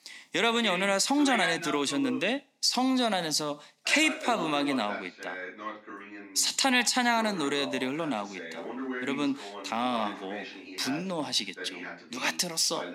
여러분이 어느날 성전 안에 들어오셨는데 성전 안에서 케이팝 음악이 나오고 있다. 사탄을 찬양하는 노래들이 흘러나오고 있다. 여러분, 당황하고 분노하시겠죠. 누가 들었어?